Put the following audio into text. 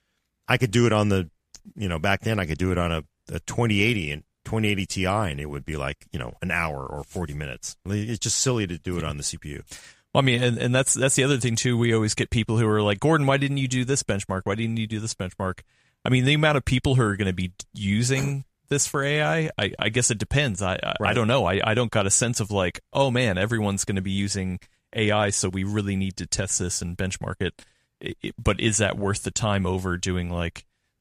I could do it on the, you know, back then I could do it on a, a 2080 and 2080 Ti and it would be like, you know, an hour or 40 minutes. It's just silly to do it on the CPU. Well, I mean, and, and that's that's the other thing too. We always get people who are like, Gordon, why didn't you do this benchmark? Why didn't you do this benchmark? I mean, the amount of people who are going to be using this for AI, I, I guess it depends. I, I, right. I don't know. I, I don't got a sense of like, oh man, everyone's going to be using... AI so we really need to test this and benchmark it. It, it but is that worth the time over doing like